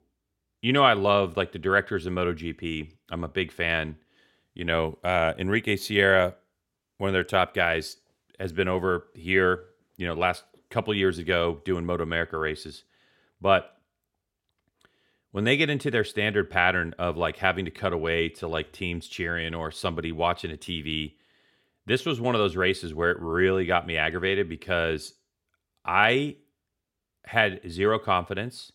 you know i love like the directors of MotoGP. i'm a big fan you know uh enrique sierra one of their top guys has been over here you know last year couple of years ago doing moto America races but when they get into their standard pattern of like having to cut away to like teams cheering or somebody watching a TV this was one of those races where it really got me aggravated because I had zero confidence